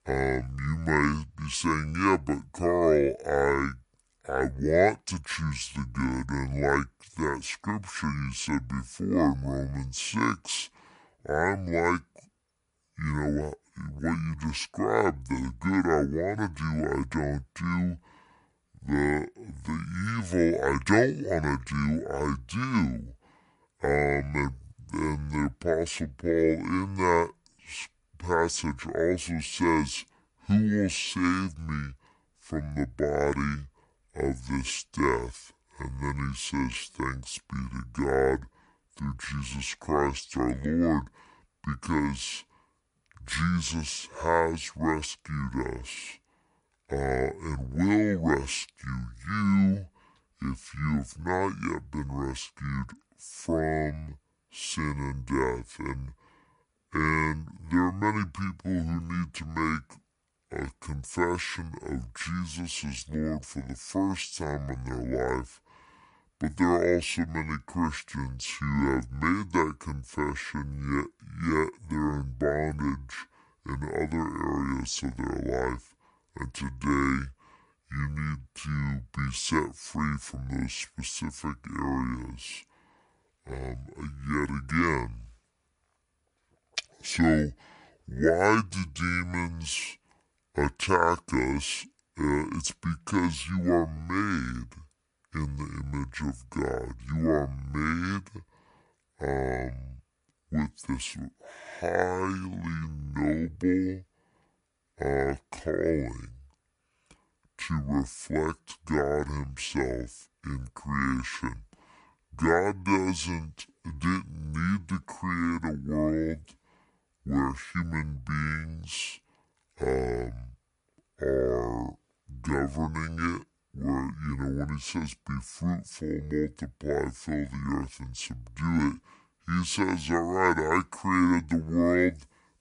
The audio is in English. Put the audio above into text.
um, you might be saying, "Yeah, but Carl, I I want to choose the good." And like that scripture you said before in Romans six, I'm like. You know what you described, the good I want to do, I don't do. The the evil I don't want to do, I do. Um, and, and the Apostle Paul in that passage also says, Who will save me from the body of this death? And then he says, Thanks be to God through Jesus Christ our Lord, because Jesus has rescued us uh, and will rescue you if you have not yet been rescued from sin and death. And And there are many people who need to make a confession of Jesus as Lord for the first time in their life, but there are also many Christians who have made that confession. Yet, yet they're in bondage in other areas of their life. And today, you need to be set free from those specific areas. Um, yet again, so why do demons attack us? Uh, it's because you are made in the image of God. You are made um, with this highly noble uh, calling to reflect god himself in creation god doesn't didn't need to create a world where human beings um, are governing it where you know when he says be fruitful multiply fill the earth and subdue it he says all right i created the world